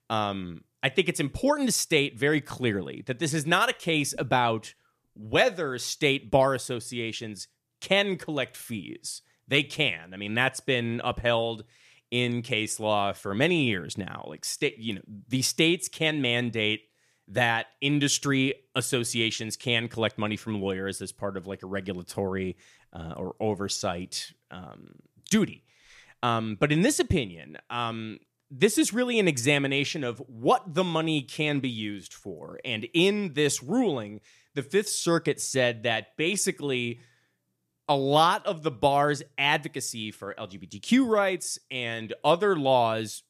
um, I think it's important to state very clearly that this is not a case about whether state bar associations can collect fees. They can. I mean, that's been upheld in case law for many years now. Like, state, you know, the states can mandate that industry associations can collect money from lawyers as part of like a regulatory uh, or oversight um, duty. Um, but in this opinion, um, this is really an examination of what the money can be used for. And in this ruling, the Fifth Circuit said that basically. A lot of the bar's advocacy for LGBTQ rights and other laws